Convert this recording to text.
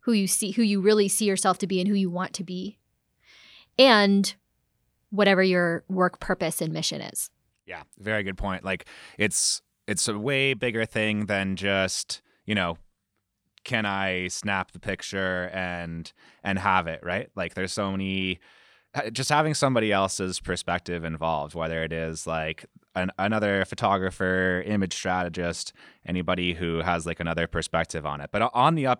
who you see who you really see yourself to be and who you want to be and whatever your work purpose and mission is yeah very good point like it's it's a way bigger thing than just you know can i snap the picture and and have it right like there's so many just having somebody else's perspective involved, whether it is like an, another photographer, image strategist, anybody who has like another perspective on it. But on the up